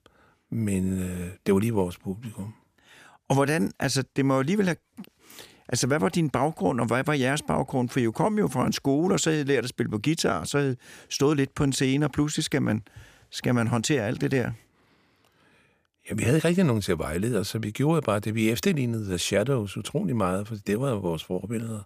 men øh, det var lige vores publikum. Og hvordan, altså det må jo alligevel have... Altså, hvad var din baggrund, og hvad var jeres baggrund? For I jo kom jo fra en skole, og så havde lært at spille på guitar, og så stod lidt på en scene, og pludselig skal man, skal man håndtere alt det der. Ja, vi havde ikke rigtig nogen til at vejlede os, så vi gjorde bare det. Vi efterlignede The Shadows utrolig meget, for det var vores forbilleder.